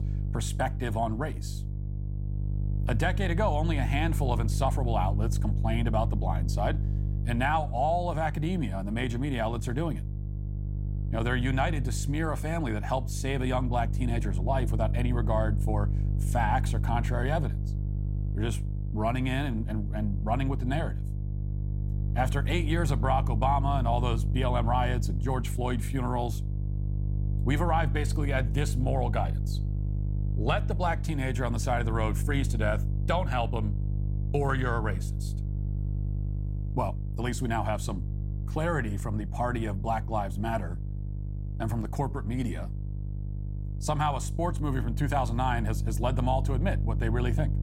perspective on race. A decade ago, only a handful of insufferable outlets complained about the blind side, and now all of academia and the major media outlets are doing it. You know, they're united to smear a family that helped save a young black teenager's life without any regard for facts or contrary evidence. They're just running in and, and, and running with the narrative. After eight years of Barack Obama and all those BLM riots and George Floyd funerals, we've arrived basically at this moral guidance. Let the black teenager on the side of the road freeze to death. Don't help him, or you're a racist. Well, at least we now have some clarity from the party of Black Lives Matter and from the corporate media. Somehow, a sports movie from 2009 has, has led them all to admit what they really think,